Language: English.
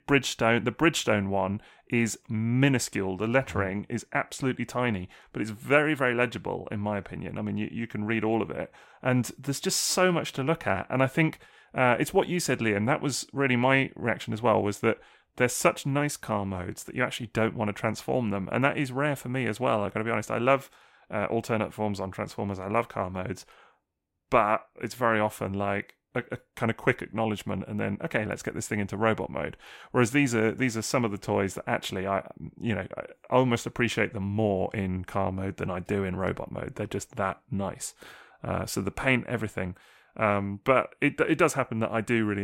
Bridgestone. The Bridgestone one is minuscule. The lettering is absolutely tiny, but it's very, very legible, in my opinion. I mean, you, you can read all of it, and there's just so much to look at. And I think uh, it's what you said, Liam. That was really my reaction as well. Was that there's such nice car modes that you actually don't want to transform them, and that is rare for me as well. I gotta be honest. I love uh, alternate forms on Transformers. I love car modes, but it's very often like. A, a kind of quick acknowledgement, and then okay, let's get this thing into robot mode. Whereas these are these are some of the toys that actually I you know I almost appreciate them more in car mode than I do in robot mode. They're just that nice. Uh, so the paint, everything. Um, but it it does happen that I do really